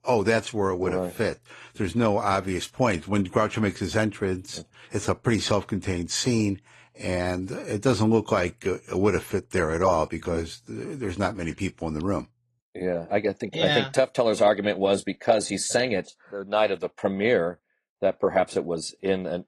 "Oh, that's where it would have right. fit." There's no obvious point when Groucho makes his entrance. Yeah. It's a pretty self-contained scene and it doesn't look like it would have fit there at all because there's not many people in the room. Yeah, I think yeah. I think Tuff Teller's argument was because he sang it the night of the premiere that perhaps it was in an